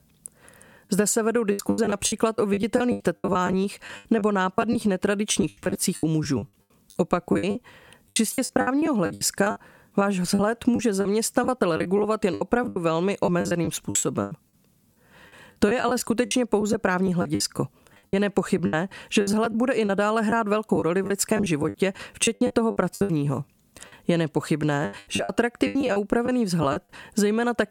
Zde se vedou diskuze například o viditelných tetováních nebo nápadných netradičních špercích u mužů. Opakuji, čistě z právního hlediska váš vzhled může zaměstnavatel regulovat jen opravdu velmi omezeným způsobem. To je ale skutečně pouze právní hledisko. Je nepochybné, že vzhled bude i nadále hrát velkou roli v lidském životě, včetně toho pracovního. Je nepochybné, že atraktivní a upravený vzhled, zejména